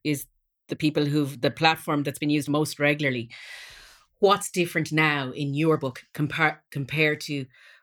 is the people who've the platform that's been used most regularly what's different now in your book compa- compared to